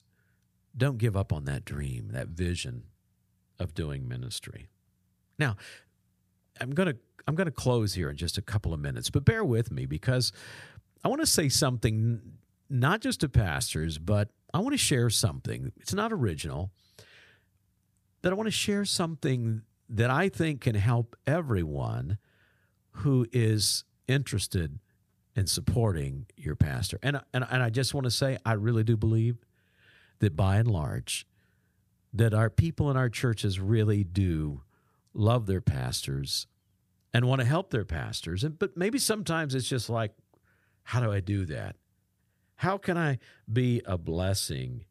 don't give up on that dream that vision of doing ministry. Now, I'm going to I'm going close here in just a couple of minutes, but bear with me because I want to say something not just to pastors, but I want to share something. It's not original, but I want to share something that I think can help everyone who is interested in and supporting your pastor. And, and, and I just want to say, I really do believe that by and large, that our people in our churches really do love their pastors and want to help their pastors. And, but maybe sometimes it's just like, how do I do that? How can I be a blessing